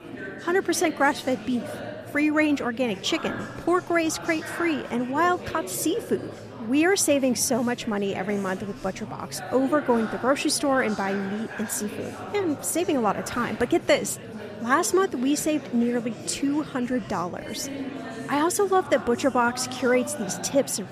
100% grass-fed beef, free-range organic chicken, pork raised crate-free, and wild-caught seafood. We are saving so much money every month with ButcherBox over going to the grocery store and buying meat and seafood and saving a lot of time. But get this last month, we saved nearly $200. I also love that ButcherBox curates these tips and